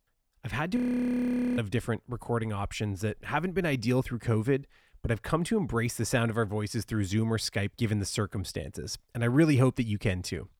I've had to of different recording options that haven't been ideal through COVID, but I've come to embrace the sound of our voices through Zoom or Skype given the circumstances. And I really hope that you can too.